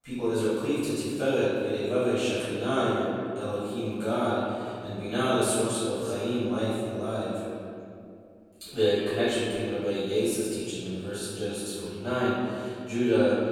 People of Israel cleave to Tiferet, Yudavave Shachinah, your Elohim, God, and Binah, the source of Chaim, life, alive. The connection between Rabbi yesa's teaching and the verse in Genesis forty-nine, Judah,